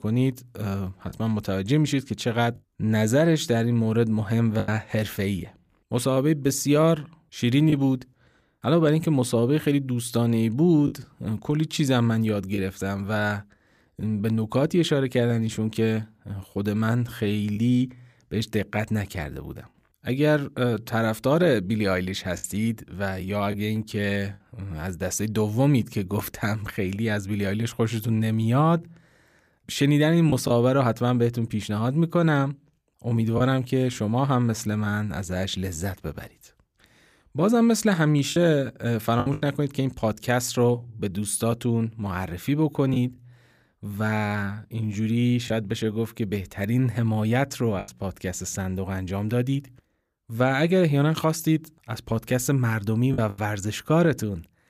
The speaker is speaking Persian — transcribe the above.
حتما متوجه میشید که چقدر نظرش در این مورد مهم و حرفه‌ایه مصاحبه بسیار شیرینی بود الا برای اینکه مسابقه خیلی دوستانه بود کلی چیزم من یاد گرفتم و به نکاتی اشاره کردن ایشون که خود من خیلی بهش دقت نکرده بودم اگر طرفدار بیلی آیلیش هستید و یا اگر اینکه از دسته دومید که گفتم خیلی از بیلی آیلیش خوشتون نمیاد شنیدن این مسابقه رو حتما بهتون پیشنهاد میکنم امیدوارم که شما هم مثل من ازش لذت ببرید بازم مثل همیشه فراموش نکنید که این پادکست رو به دوستاتون معرفی بکنید و اینجوری شاید بشه گفت که بهترین حمایت رو از پادکست صندوق انجام دادید و اگر احیانا خواستید از پادکست مردمی و ورزشکارتون